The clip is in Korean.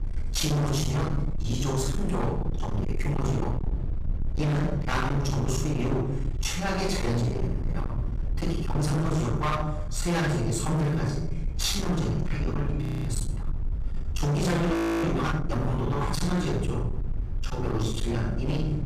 지금으로 치면 2조 3조 정도의 규모지요. 이는 대한민국 정부 수립 이후 최악의 자연재해였는데요. 특히 경상도 지역과 서해안 지역의 섬들까지 치명적인 타격을 입혔습니다. 조기잡이로 유명한 연평도도 마찬가지였죠. 1957년 이미